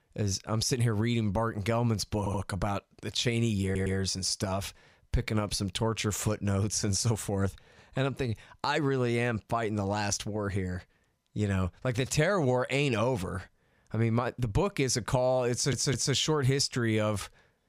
as I'm sitting here reading Barton Gellman's book about the Cheney years and stuff, picking up some torture footnotes and so forth, and I'm thinking I really am fighting the last war here. You know, like the terror war ain't over. I mean, my the book is a call, it's a short history of